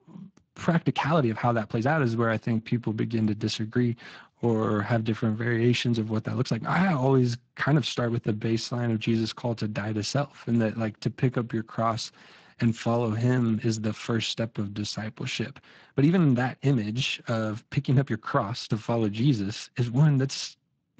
Practicality of how that plays out is where I think people begin to disagree or have different variations of what that looks like. I always kind of start with the baseline of Jesus' call to die to self and that like to pick up your cross and follow him is the first step of discipleship. But even that image of picking up your cross to follow Jesus is one that's